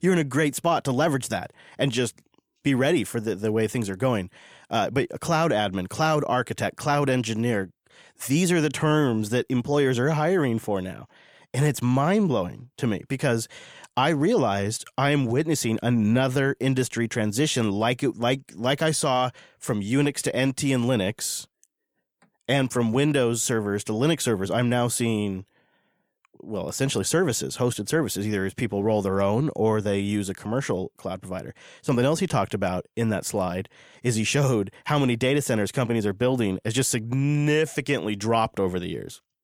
You're in a great spot to leverage that and just. Be ready for the, the way things are going. Uh, but a cloud admin, cloud architect, cloud engineer, these are the terms that employers are hiring for now. And it's mind blowing to me because I realized I'm witnessing another industry transition like, it, like, like I saw from Unix to NT and Linux and from Windows servers to Linux servers. I'm now seeing well essentially services hosted services either as people roll their own or they use a commercial cloud provider something else he talked about in that slide is he showed how many data centers companies are building has just significantly dropped over the years yep